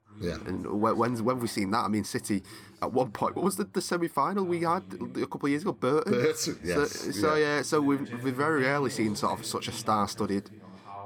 Yeah, and when, when, when have we seen that? I mean, City at one point. What was the, the semi final we had a couple of years ago? Burton. yes. So, so yeah. yeah, so we've we've very rarely seen sort of such a star-studded